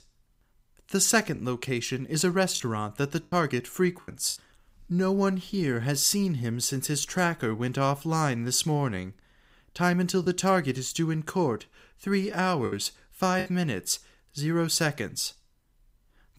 The second location is a restaurant that the target frequents no one here has seen him since his tracker went offline this morning time until the target is due in court 3 hours 5 minutes 0 seconds